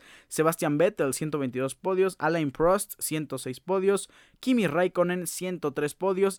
Sebastian Vettel, 122 podios. Alain Prost, 106 podios. Kimi Raikkonen, 103 podios.